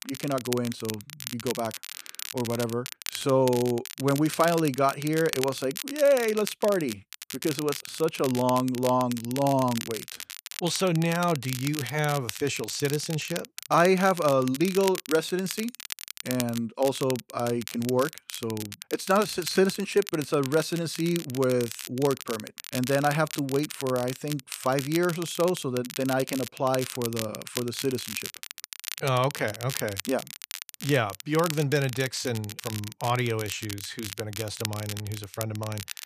you cannot go in, so you go back. Or whatever so when we finally got here it was like yay let's party because it was such a long long long wait well so now do you have official citizenship i have a legal residency and also i can work so it's not a citizenship but it's a residency with work permit and then i have to wait for i think five years or so so that then i can apply for the for the citizenship oh okay okay yeah yeah bjorgvin benedikson from audio issues who's been a guest of mine and who's a friend of mine